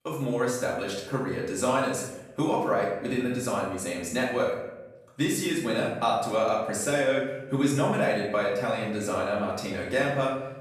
of more established career designers who operate within the design museum's network this year's winner, Artua Apreseo, who was nominated by Italian designer Martino Gamper,